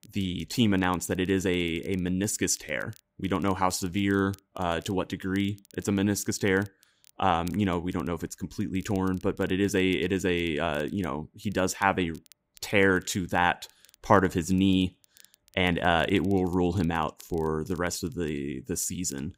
the team announced that it is a, a meniscus tear. We don't know how severe, uh, to what degree it's a meniscus tear. Um, you know, we don't know if it's completely torn, but, but it is a, it is a, uh, you know, he does have a, tear to that part of his knee and uh it will rule him out for the rest of the the season.